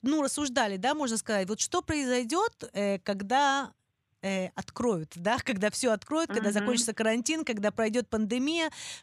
ну, рассуждали, да, можно сказать, вот что произойдет, э, когда откроют, да, когда все откроют, mm-hmm. когда закончится карантин, когда пройдет пандемия,